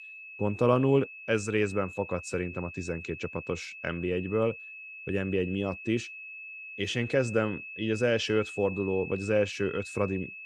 pontalanul. Ez részben fakad szerintem a 12 csapatos mb 1 ből vagy MB 1 miatt is. És én kezdem így az első öt forduló, vagy az első öt fradi